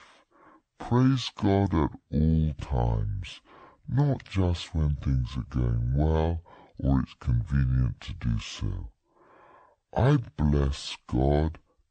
Praise God at all times, not just when things are going well or it's convenient to do so. I bless God